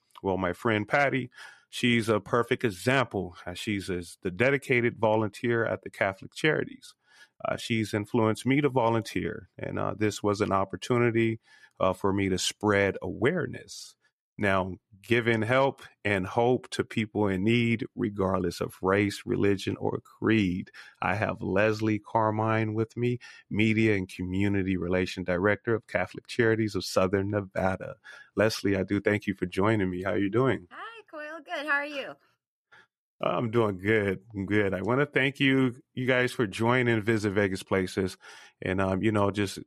Well, my friend Patty, she's a perfect example. She's a, the dedicated volunteer at the Catholic Charities. Uh, she's influenced me to volunteer, and uh, this was an opportunity uh, for me to spread awareness. Now, Giving help and hope to people in need, regardless of race, religion, or creed. I have Leslie Carmine with me, Media and Community Relations Director of Catholic Charities of Southern Nevada. Leslie, I do thank you for joining me. How are you doing? Hi, Coyle. Good. How are you? I'm doing good. I'm good. I want to thank you, you guys, for joining, visit Vegas places, and um, you know, just